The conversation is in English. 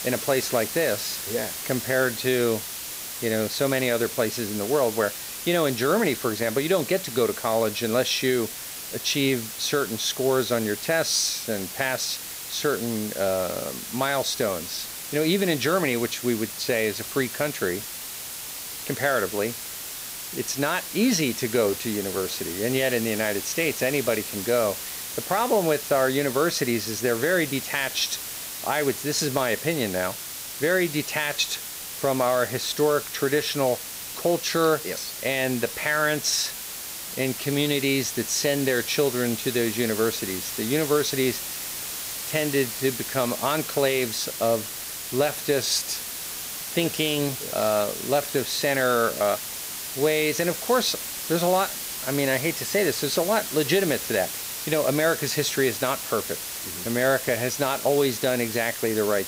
in a place like this. Yeah. Compared to, you know, so many other places in the world where, you know, in Germany, for example, you don't get to go to college unless you Achieve certain scores on your tests and pass certain uh, milestones. You know, even in Germany, which we would say is a free country, comparatively, it's not easy to go to university. And yet in the United States, anybody can go. The problem with our universities is they're very detached. I would this is my opinion now, very detached from our historic traditional culture. Yes. and the parents, in communities that send their children to those universities, the universities tended to become enclaves of leftist thinking, yes, yes. Uh, left of center uh, ways. And of course, there's a lot. I mean, I hate to say this, there's a lot legitimate to that. You know, America's history is not perfect. Mm-hmm. America has not always done exactly the